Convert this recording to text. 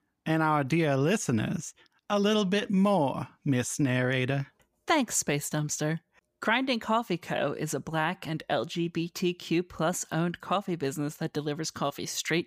and our dear listeners a little bit more miss narrator thanks space dumpster grinding coffee co is a black and lgbtq plus owned coffee business that delivers coffee straight